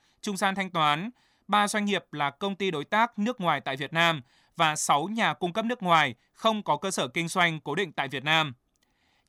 trung gian thanh toán, 3 doanh nghiệp là công ty đối tác nước ngoài tại Việt Nam và 6 nhà cung cấp nước ngoài không có cơ sở kinh doanh cố định tại Việt Nam.